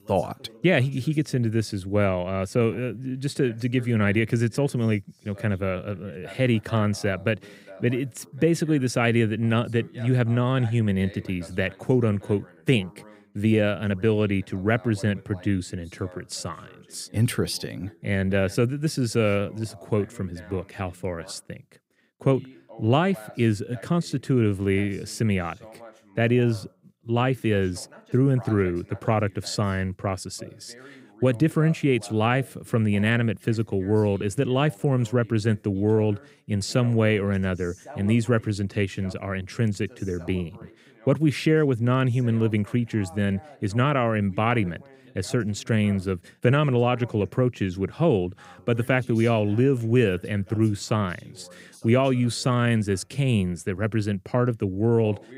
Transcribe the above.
thought. Yeah, he, he gets into this as well. Uh, so uh, just to to give you an idea, because it's ultimately you know kind of a-, a-, a heady concept, but but it's basically this idea that not that you have non human entities that quote unquote think via an ability to represent, produce and interpret signs. Interesting. And uh, so th- this is a this is a quote from his book How Forests Think. Quote, life is constitutively semiotic. That is life is through and through the product of sign processes. What differentiates life from the inanimate physical world is that life forms represent the world in some way or another and these representations are intrinsic to their being. What we share with non human living creatures, then, is not our embodiment, as certain strains of phenomenological approaches would hold, but the fact that we all live with and through signs. We all use signs as canes that represent part of the world